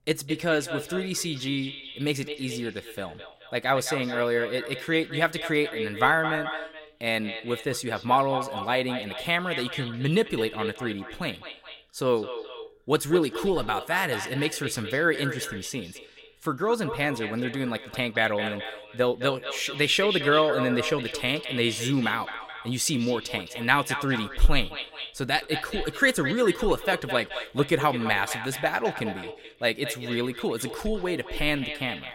it's because with 3d cg it makes it easier to film like i was saying earlier it, it create you have to create an environment and with this you have models and lighting and a camera that you can manipulate on a 3d plane so What's really cool about that is it makes for some very interesting scenes. For girls in Panzer, when they're doing like the tank battle, and then they'll they'll sh- they show the girl, and then they show the tank, and they zoom out, and you see more tanks, and now it's a three D plane. So that it cool it creates a really cool effect of like, look at how massive this battle can be. Like it's really cool. It's a cool way to pan the camera.